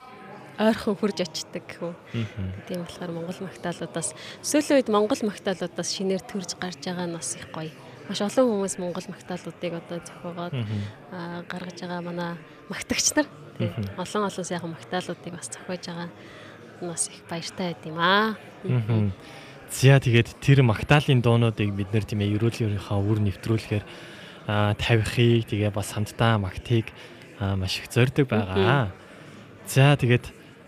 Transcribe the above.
архив хурж очтдаг хөө. Тэгтийн болохоор Монгол магтаалуудаас сөүлэн үед Монгол магтаалуудаас шинээр төрж гарч байгаа нь бас их гоё. Маш олон хүмүүс Монгол магтаалуудыг одоо зөхиогоод гаргаж байгаа мана магтагч нар тийм олон олонс яг магтаалуудыг бас зөхиوج байгаа нь бас их баяртай байдимаа. Тийм яа тэгээд тэр магтаалын дууноодыг бид нэр тиймээ өрөөл өрөөн хаа өр нэвтрүүлөхээр тавихыг тэгээ бас хамтдан магтыг маш их зорддог байгаа. За тэгээд